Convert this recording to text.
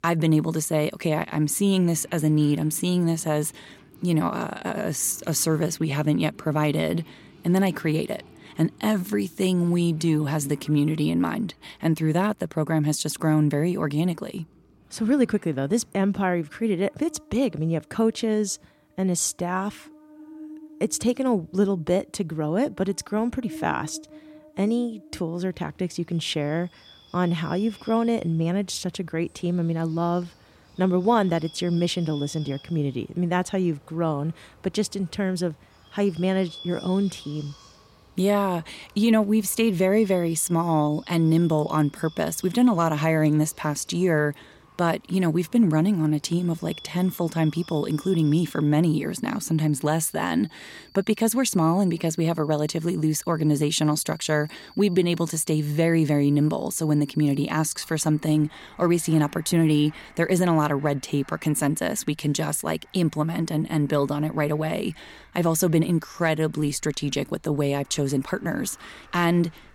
i've been able to say okay I, i'm seeing this as a need i'm seeing this as you know a, a, a service we haven't yet provided and then I create it. And everything we do has the community in mind. And through that, the program has just grown very organically. So, really quickly, though, this empire you've created, it, it's big. I mean, you have coaches and a staff. It's taken a little bit to grow it, but it's grown pretty fast. Any tools or tactics you can share on how you've grown it and managed such a great team? I mean, I love, number one, that it's your mission to listen to your community. I mean, that's how you've grown. But just in terms of, how you've managed your own team. Yeah, you know, we've stayed very, very small and nimble on purpose. We've done a lot of hiring this past year. But you know, we've been running on a team of like 10 full time people, including me for many years now, sometimes less than. But because we're small and because we have a relatively loose organizational structure, we've been able to stay very, very nimble. So when the community asks for something or we see an opportunity, there isn't a lot of red tape or consensus we can just like implement and, and build on it right away. I've also been incredibly strategic with the way I've chosen partners. And